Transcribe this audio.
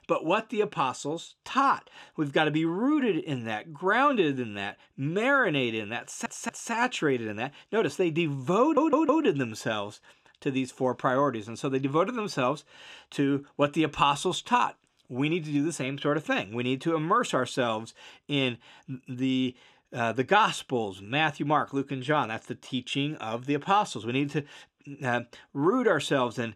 but what the apostles taught we've got to be rooted in that grounded in that marinated in that saturated in that notice they devoted themselves to these four priorities and so they devoted themselves to what the apostles taught we need to do the same sort of thing we need to immerse ourselves in the uh, the gospels Matthew Mark Luke and John that's the teaching of the apostles we need to uh, root ourselves and